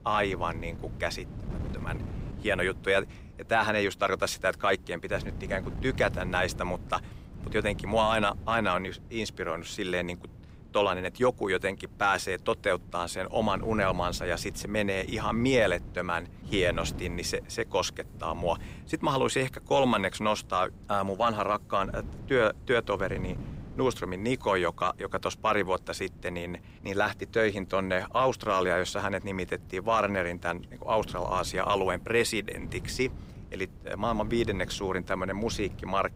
aivan niin käsittämättömän hieno juttu. Ja, ja tämähän ei just tarkoita sitä, että kaikkien pitäisi nyt ikään kuin tykätä näistä, mutta, mutta jotenkin mua aina, aina on inspiroinut silleen niin että joku jotenkin pääsee toteuttamaan sen oman unelmansa ja sitten se menee ihan mielettömän hienosti, niin se, se koskettaa mua. Sitten mä haluaisin ehkä kolmanneksi nostaa ää, mun vanhan rakkaan työ, työtoverini Nustromin Niko, joka, joka tuossa pari vuotta sitten, niin, niin lähti töihin tonne Australiaan, jossa hänet nimitettiin Warnerin, tämän niin austral alueen presidentiksi. Eli maailman viidenneksi suurin tämmöinen